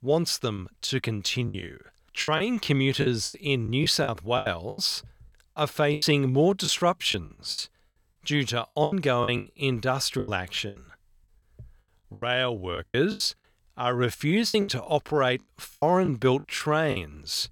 Wants them to continue. Train commuters in New South Wales are facing more disruptions due to ongoing industrial action. Rail workers are refusing to operate foreign built trains,